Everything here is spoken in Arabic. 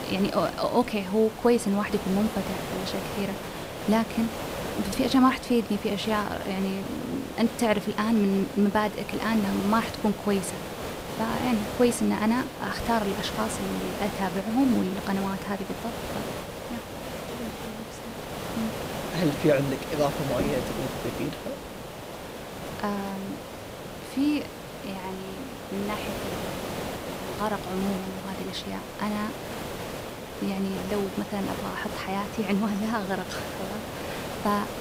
يعني أو أو اوكي هو كويس ان الواحد يكون منفتح على اشياء كثيره لكن في اشياء ما راح تفيدني في اشياء يعني انت تعرف الان من مبادئك الان انها ما راح تكون كويسه فيعني كويس ان انا اختار الاشخاص اللي اتابعهم والقنوات هذه بالضبط ف... يا. كذا نحمي نفسنا هل في عندك إضافة معينة تبغين تضيفينها؟ في يعني من ناحية الغرق عموما وهذه الأشياء أنا يعني لو مثلا أبغى أحط حياتي عنوان لها غرق خلاص